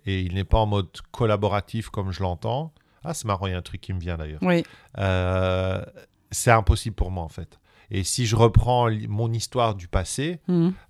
et il n'est pas en mode collaboratif comme je l'entends, ah c'est marrant, il y a un truc qui me vient d'ailleurs, oui. euh, c'est impossible pour moi en fait. Et si je reprends mon histoire du passé, mmh.